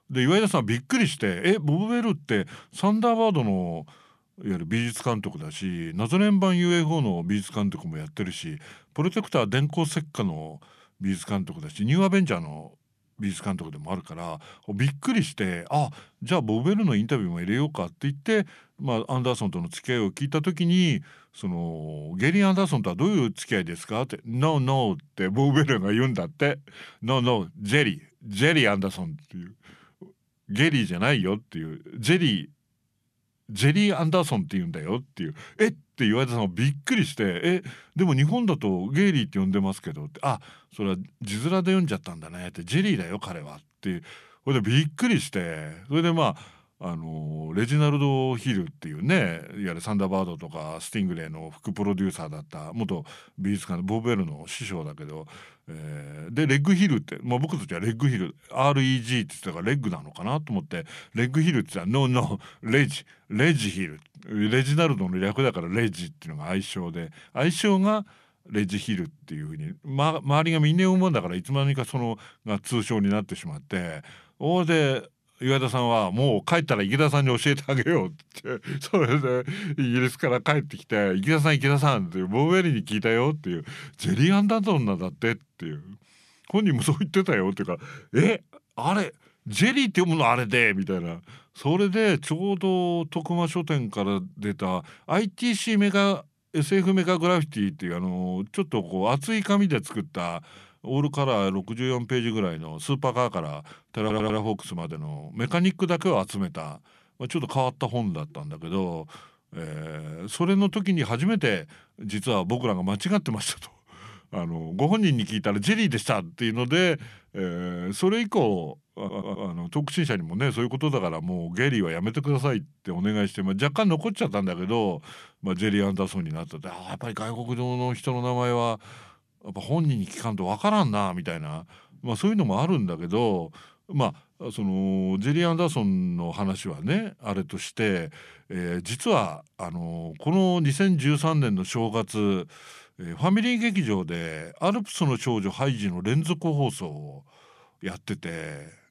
で岩井さんはびっっくりしててボブ・ベルってサンダーーバドのいわゆる美術監督だし「謎年版 u f o の美術監督もやってるし「プロテクター電光石火」の美術監督だしニューアベンジャーの美術監督でもあるからびっくりして「あじゃあボーベルのインタビューも入れようか」って言って、まあ、アンダーソンとの付き合いを聞いた時にその「ゲリー・アンダーソンとはどういう付き合いですか?」って「ノーノー」ってボーベルが言うんだって「ノーノー」「ジェリー」「ジェリー・アンダーソン」っていう「ゲリーじゃないよ」っていう「ジェリー」ジェリーーアンダーソンっ?」て言うんだよっていうえって言われたのはびっくりして「えでも日本だとゲイリーって呼んでますけど」って「あそれは字面で読んじゃったんだね」って「ジェリーだよ彼は」っていうそれでびっくりしてそれでまああのレジナルド・ヒルっていうねいわゆるサンダーバードとかスティングレイの副プロデューサーだった元美術館のボーベルの師匠だけど、えー、でレッグヒルって、まあ、僕たちはレッグヒル REG って言ったらレッグなのかなと思ってレッグヒルって言ったらノ「ノンノレジレジヒル」「レジナルドの略だからレジ」っていうのが相性で相性がレジヒルっていうふうに、ま、周りがみんな読むんだからいつまにかそのが通称になってしまって。田田ささんんはもうう帰っったら池田さんに教えててあげようってそれでイギリスから帰ってきて「池田さん池田さん」ってボウ・ウェリーに聞いたよっていう「ジェリー・アンダーゾンナだって」っていう本人もそう言ってたよっていうから「えあれジェリーって読むのあれで」みたいなそれでちょうど徳間書店から出た ITCSF メ,メカグラフィティっていうあのちょっとこう厚い紙で作った。オーールカラ64ページぐらいの「スーパーカーからテラフォークスまで」のメカニックだけを集めた、まあ、ちょっと変わった本だったんだけど、えー、それの時に初めて実は僕らが間違ってましたと あのご本人に聞いたら「ジェリーでした」っていうので、えー、それ以降あの特診者にもねそういうことだからもう「ゲリーはやめてください」ってお願いして、まあ、若干残っちゃったんだけど、まあ、ジェリー・アンダーソンになったっやっぱり外国人の人の名前は」やっぱ本人に聞かんとわからんなみたいな、まあ、そういうのもあるんだけどまあそのジェリー・アンダーソンの話はねあれとして、えー、実はあのこの2013年の正月ファミリー劇場で「アルプスの少女ハイジ」の連続放送をやってて